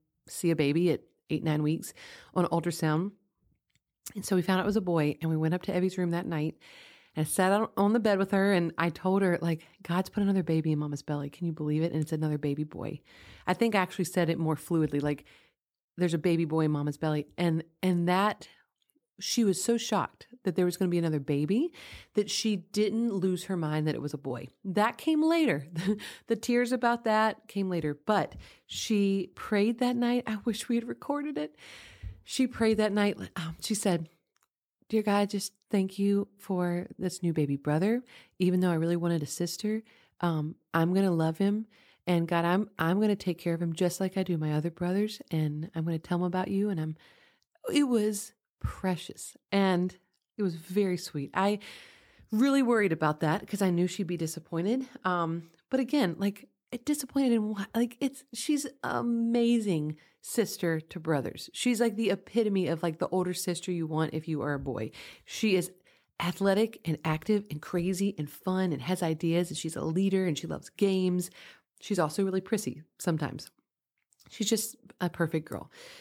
see a baby at eight nine weeks on ultrasound. And so we found out it was a boy. And we went up to Evie's room that night and I sat on the bed with her. And I told her like God's put another baby in Mama's belly. Can you believe it? And it's another baby boy. I think I actually said it more fluidly like There's a baby boy in Mama's belly. And and that. She was so shocked that there was going to be another baby that she didn't lose her mind that it was a boy. That came later. The, the tears about that came later. But she prayed that night. I wish we had recorded it. She prayed that night. Um, she said, "Dear God, just thank you for this new baby brother. Even though I really wanted a sister, um, I'm going to love him. And God, I'm I'm going to take care of him just like I do my other brothers. And I'm going to tell him about you. And I'm. It was." precious and it was very sweet i really worried about that because i knew she'd be disappointed um but again like it disappointed in why like it's she's amazing sister to brothers she's like the epitome of like the older sister you want if you are a boy she is athletic and active and crazy and fun and has ideas and she's a leader and she loves games she's also really prissy sometimes she's just a perfect girl